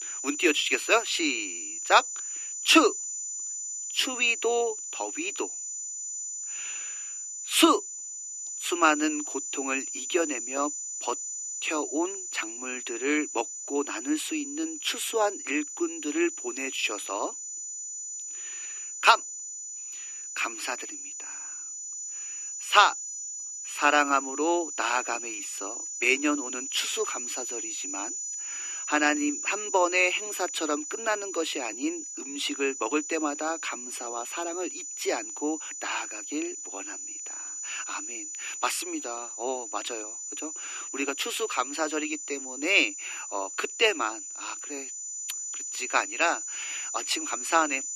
운띄어주시겠어요 시작. 추. 추위도, 더위도. 수. 수많은 고통을 이겨내며 버텨온 작물들을 먹고 나눌 수 있는 추수한 일꾼들을 보내주셔서. 감. 감사드립니다. 사. 사랑함으로 나아감에 있어 매년 오는 추수감사절이지만, 하나님 한 번의 행사처럼 끝나는 것이 아닌 음식을 먹을 때마다 감사와 사랑을 잊지 않고 나아가길 원합니다. 아멘. 맞습니다. 어, 맞아요. 그죠? 우리가 추수감사절이기 때문에, 어, 그때만, 아, 그래. 그랬지가 아니라, 아, 지금 감사하네.